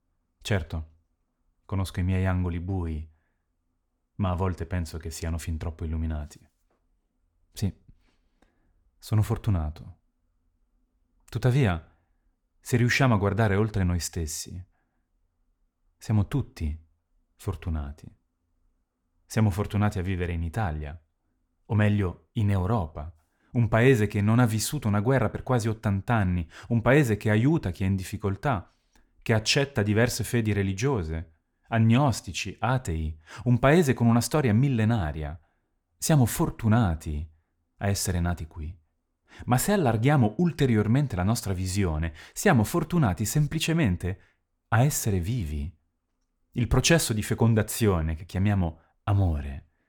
Certo, conosco i miei angoli bui, ma a volte penso che siano fin troppo illuminati. Sì, sono fortunato. Tuttavia, se riusciamo a guardare oltre noi stessi, siamo tutti fortunati. Siamo fortunati a vivere in Italia, o meglio, in Europa. Un paese che non ha vissuto una guerra per quasi 80 anni, un paese che aiuta chi è in difficoltà, che accetta diverse fedi religiose, agnostici, atei, un paese con una storia millenaria. Siamo fortunati a essere nati qui, ma se allarghiamo ulteriormente la nostra visione, siamo fortunati semplicemente a essere vivi. Il processo di fecondazione, che chiamiamo amore,